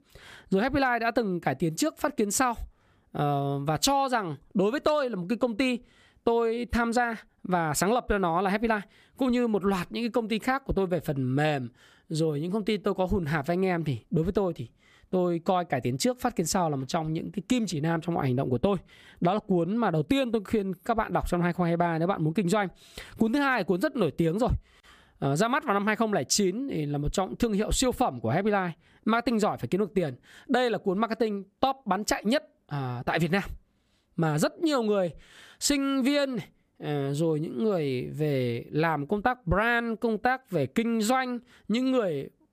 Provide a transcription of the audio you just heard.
rồi happy life đã từng cải tiến trước phát kiến sau và cho rằng đối với tôi là một cái công ty tôi tham gia và sáng lập cho nó là happy life cũng như một loạt những cái công ty khác của tôi về phần mềm rồi những công ty tôi có hùn hạp với anh em thì đối với tôi thì tôi coi cải tiến trước phát kiến sau là một trong những cái kim chỉ nam trong mọi hành động của tôi đó là cuốn mà đầu tiên tôi khuyên các bạn đọc trong 2023 nếu bạn muốn kinh doanh cuốn thứ hai là cuốn rất nổi tiếng rồi à, ra mắt vào năm 2009 thì là một trong thương hiệu siêu phẩm của Happy Life marketing giỏi phải kiếm được tiền đây là cuốn marketing top bán chạy nhất à, tại Việt Nam mà rất nhiều người sinh viên À, rồi những người về làm công tác brand, công tác về kinh doanh, những người